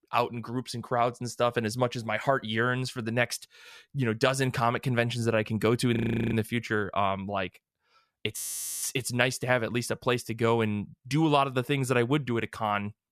out in groups and crowds and stuff and as much as my heart yearns for the next you know dozen comic conventions that I can go to in the future um like it's it's nice to have at least a place to go and do a lot of the things that I would do at a con